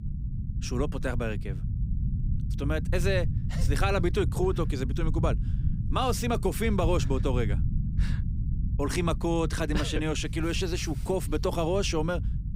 שהוא לא פותח בהרכב? זאת אומרת, איזה... סליחה על הביטוי, קחו אותו, כי זה ביטוי מקובל. מה עושים הקופים בראש באותו רגע? הולכים מכות אחד עם השני, או שכאילו יש איזשהו קוף בתוך הראש שאומר,